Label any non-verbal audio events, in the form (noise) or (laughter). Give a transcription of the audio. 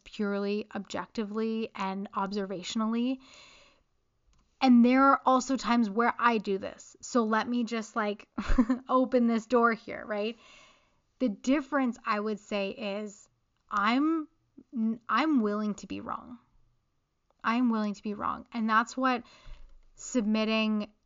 purely objectively and observationally. And there are also times where I do this. So let me just like (laughs) open this door here, right? The difference I would say is, I'm I'm willing to be wrong. I'm willing to be wrong. And that's what submitting